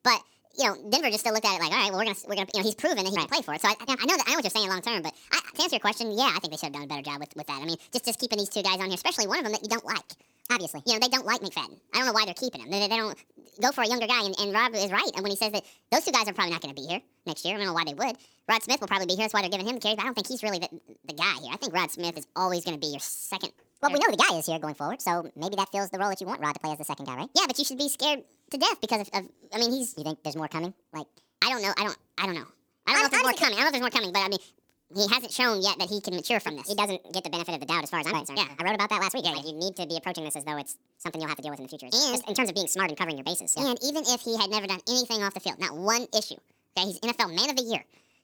but. You know, Denver just still looked at it like, all right, well, we're gonna, we're gonna, you know, he's proven that he right. can play for it. So I, I, yeah. I know that I know what you're saying long term, but I, to answer your question, yeah, I think they should have done a better job with, with that. I mean, just just keeping these two guys on here, especially one of them that you don't like. Obviously, you know, they don't like McFadden. I don't know why they're keeping him. They, they, they don't go for a younger guy. And and Rob is right, when he says that, those two guys are probably not going to be here. Next year, I, mean, I don't know why they would. Rod Smith will probably be here. That's why they're giving him the carries. But I don't think he's really the the guy here. I think Rod Smith is always going to be your second. Well, or, we know who the guy is here going forward. So maybe that fills the role that you want Rod to play as the second guy, right? Yeah, but you should be scared to death because of. of I mean, he's. You think there's more coming? Like, I don't know. I don't. I don't know. I don't know honestly, if there's more coming. I don't know if there's more coming. But I mean he hasn't shown yet that he can mature from this he doesn't get the benefit of the doubt as far as i'm right. concerned Yeah, i wrote about that last week yeah, like yeah. you need to be approaching this as though it's something you'll have to deal with in the future and just in terms of being smart and covering your bases yeah. and even if he had never done anything off the field not one issue okay he's nfl man of the year